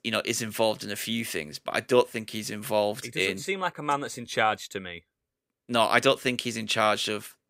you know, is involved in a few things, but I don't think he's involved it in. He doesn't seem like a man that's in charge to me. No, I don't think he's in charge of